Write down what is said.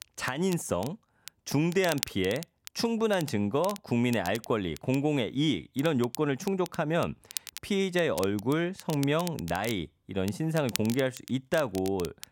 잔인성, 중대한 피해. 충분한 증거, 국민의 알권리, 공공의 이익, 이런 요건을 충족하면 피의자의 얼굴, 성명, 나이, 이런 신상을 공개할 수 있다고